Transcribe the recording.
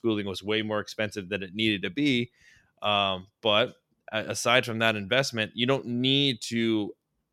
was way more expensive than it needed to be. Um, but aside from that investment, you don't need to